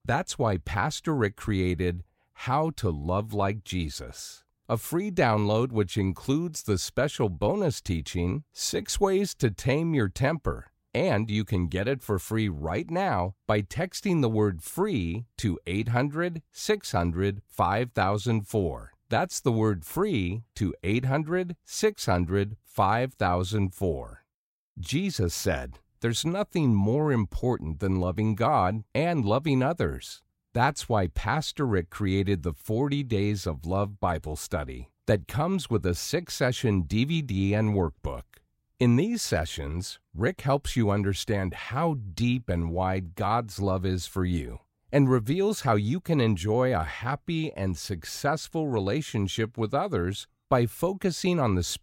That's why Pastor Rick created How to Love Like Jesus. A free download which includes the special bonus teaching, Six Ways to Tame Your Temper. And you can get it for free right now by texting the word free to 800 600 5004. That's the word free to 800 600 5004. Jesus said, There's nothing more important than loving God and loving others. That's why Pastor Rick created the 40 Days of Love Bible Study that comes with a six session DVD and workbook. In these sessions, Rick helps you understand how deep and wide God's love is for you and reveals how you can enjoy a happy and successful relationship with others by focusing on the